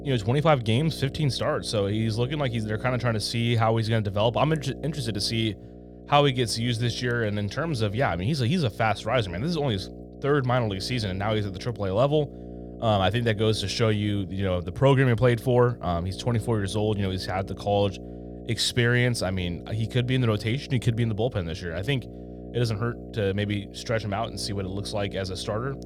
You know, twenty five games, fifteen starts. So he's looking like he's. They're kind of trying to see how he's going to develop. I'm interested to see how he gets used this year. And in terms of, yeah, I mean, he's a he's a fast riser, man. This is only his third minor league season, and now he's at the Triple A level. Um, I think that goes to show you, you know, the program he played for. Um, he's twenty four years old. You know, he's had the college experience. I mean, he could be in the rotation. He could be in the bullpen this year. I think it doesn't hurt to maybe stretch him out and see what it looks like as a starter